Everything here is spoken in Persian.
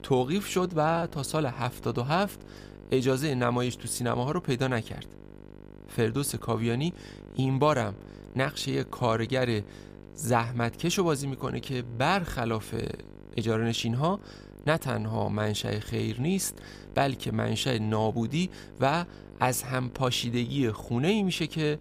توقیف شد و تا سال هفتاد و هفت اجازه نمایش تو سینماها رو پیدا نکرد فردوس کاویانی این بارم نقشه کارگر زحمتکش رو بازی میکنه که برخلاف اجاره نشین ها نه تنها منشأ خیر نیست بلکه منشأ نابودی و از هم پاشیدگی خونه ای میشه